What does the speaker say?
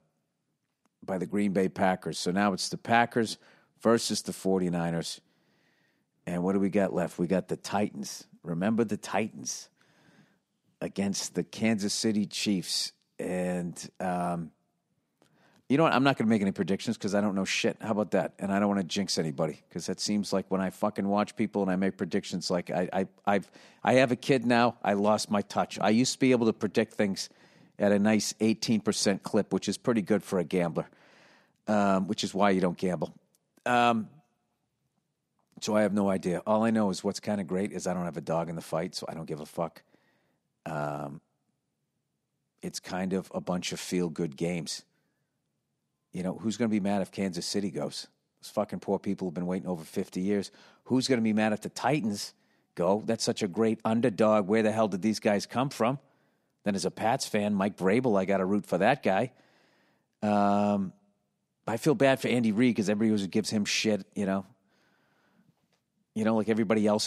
by the Green Bay Packers. So now it's the Packers versus the 49ers. And what do we got left? We got the Titans. Remember the Titans against the Kansas City Chiefs. And. Um, you know, what, I'm not going to make any predictions because I don't know shit. How about that? And I don't want to jinx anybody because it seems like when I fucking watch people and I make predictions. Like I, I, I've, I have a kid now. I lost my touch. I used to be able to predict things at a nice 18 percent clip, which is pretty good for a gambler. Um, which is why you don't gamble. Um, so I have no idea. All I know is what's kind of great is I don't have a dog in the fight, so I don't give a fuck. Um, it's kind of a bunch of feel good games. You know, who's going to be mad if Kansas City goes? Those fucking poor people have been waiting over 50 years. Who's going to be mad if the Titans go? That's such a great underdog. Where the hell did these guys come from? Then as a Pats fan, Mike Brable, I got to root for that guy. Um, I feel bad for Andy Reid because everybody was who gives him shit, you know. You know, like everybody